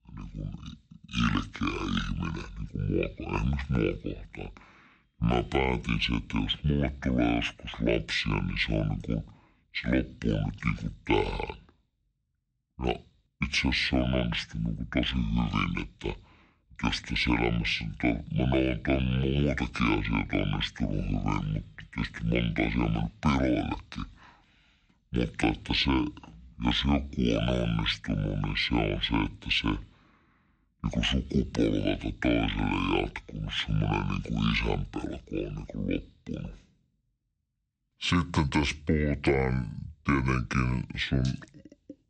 niin kuin ilkeä ihminen, niin kuin mua, esimerkiksi mua kohtaan. Mä päätin se, että jos mulle tulee joskus lapsia, niin se, on niin kuin, se loppuu nyt niin kuin tähän. Ja itse asiassa se on onnistunut niin kuin tosi hyvin, että, että jos tässä elämässä, no on, no, on muutakin asioita onnistunut hyvin, mutta tietysti monta asiaa on mennyt piloillekin. Mutta että se, jos joku on onnistunut, niin se on se, että se niin kuin sukupolvelta toiselle jatkunut, semmoinen niin isänpelko on niin kuin loppunut. Sitten tässä puhutaan tietenkin sun